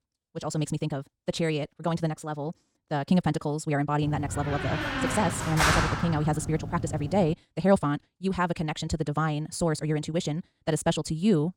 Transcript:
which also makes me think of the chariot we're going to the next level the king of pentacles we are embodying that next level of the success and like i said with the king how he has a spiritual practice every day the hierophant you have a connection to the divine source or your intuition that is special to you